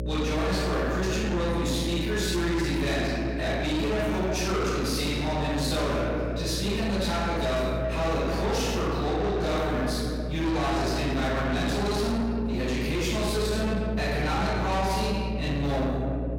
will join us for a Christian Worldview Speaker Series event at Beacon of Hope Church in St. Paul, Minnesota, to speak on the topic of how the push for global governance. Utilizes environmentalism, the educational system, economic policy, and more.